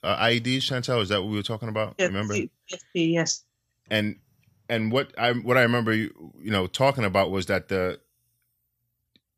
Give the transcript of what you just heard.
uh, ID Chantel is that what we were talking about? Yes. Remember? Yes. And and what I what I remember you know talking about was that the